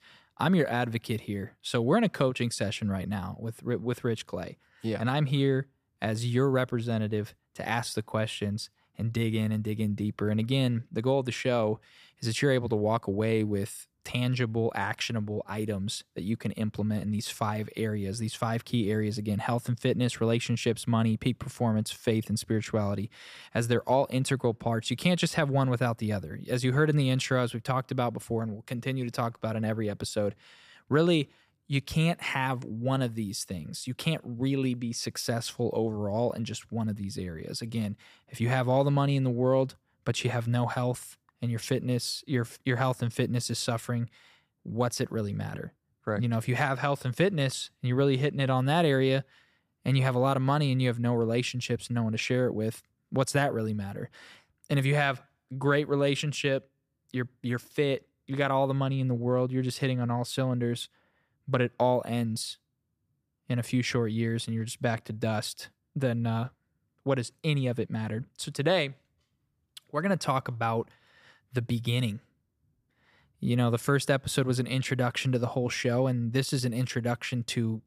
I'm your advocate here. So we're in a coaching session right now with with Rich Clay. And I'm here as your representative to ask the questions. And dig in and dig in deeper. And again, the goal of the show is that you're able to walk away with tangible, actionable items that you can implement in these five areas, these five key areas: again, health and fitness, relationships, money, peak performance, faith, and spirituality, as they're all integral parts. You can't just have one without the other. As you heard in the intro, as we've talked about before, and we'll continue to talk about in every episode, really. You can't have one of these things. You can't really be successful overall in just one of these areas. Again, if you have all the money in the world but you have no health and your fitness, your your health and fitness is suffering, what's it really matter? Right? You know, if you have health and fitness and you're really hitting it on that area and you have a lot of money and you have no relationships no one to share it with, what's that really matter? And if you have great relationship, you're you're fit, you got all the money in the world, you're just hitting on all cylinders. But it all ends in a few short years, and you're just back to dust. Then, uh, what does any of it matter? So today, we're going to talk about the beginning. You know, the first episode was an introduction to the whole show, and this is an introduction to